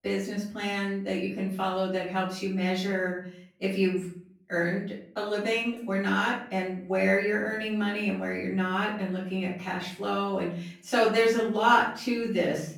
business plan that you can follow that helps you measure if you've earned a living or not, and where you're earning money and where you're not, and looking at cash flow, and so there's a lot to this